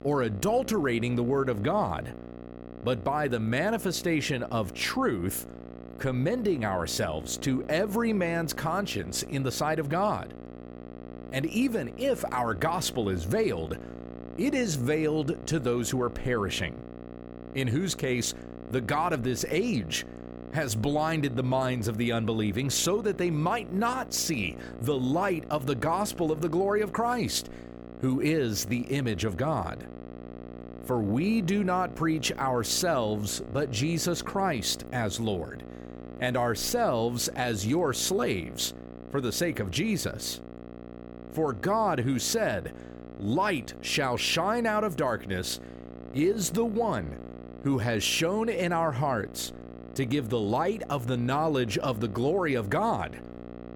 or adulterating the Word of God, but by the manifestation of truth. Commending ourselves to every man's conscience in the sight of God. And even if our gospel is veiled, it is veiled to those who are perishing, in whose case the God of this age has blinded the minds of the unbelieving so that they might not see the light of the gospel of the glory of Christ, who is the image of God. For we do not preach ourselves but Jesus Christ as Lord, and ourselves as your slaves for the sake of Jesus. For God who said, Light shall shine out of darkness, is the one who has shown in our hearts to give the light of the knowledge of the glory of God